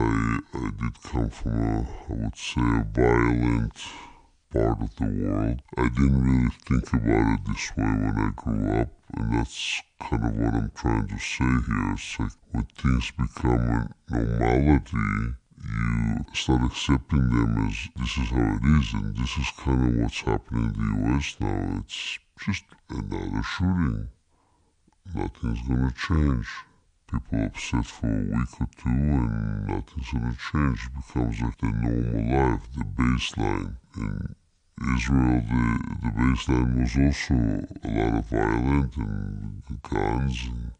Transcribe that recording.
I I did come from a I would say a violent part of the world. I didn't really think about it this way when I grew up, and that's kind of what I'm trying to say here. It's like when things become a normality, you start accepting them as this is how it is and this is kind of what's happening in the US now. It's just another shooting nothing's going to change people are upset for a week or two and nothing's going to change it becomes like the normal life the baseline in israel the, the baseline was also a lot of violence and guns and